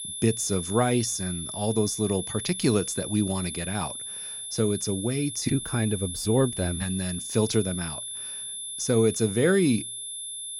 bits of rice and all those little particulates that we want to get out. So it's a way to kind of absorb them and then filter them out. So it's a very